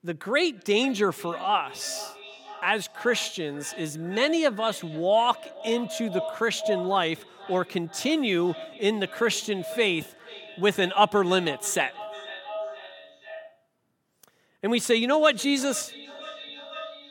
the great danger for us as Christians is many of us walk into the Christian life or continue in the Christian faith with an upper limit set. And we say, you know what, Jesus,